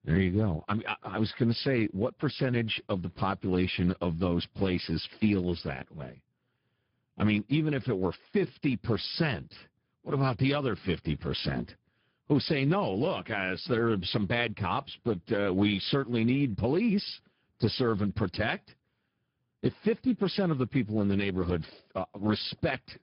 there you go. I, mean, I was going to say what percentage of the population of those places feels that way? i mean, even if it were 50%, what about the other 50% who say, no, look, there are some bad cops, but we certainly need police to serve and protect? if 50% of the people in the neighborhood f- uh, respect